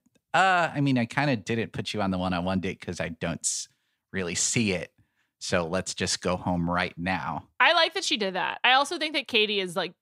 uh i mean i kind of didn't put you on the one-on-one date because i don't really see it so let's just go home right now. I like that she did that. I also think that Katie is like